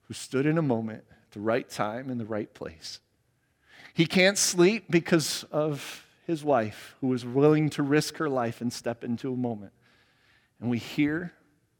who stood in a moment. The right time in the right place. He can't sleep because of his wife, who was willing to risk her life and step into a moment. And we hear